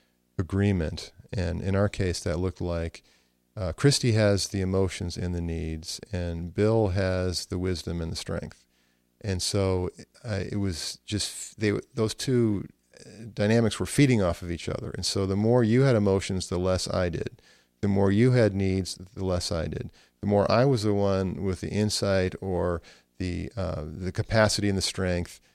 agreement. And in our case, that looked like uh, Christy has the emotions and the needs, and Bill has the wisdom and the strength. And so uh, it was just they, those two dynamics were feeding off of each other. And so the more you had emotions, the less I did. The more you had needs, the less I did. The more I was the one with the insight or the, uh, the capacity and the strength,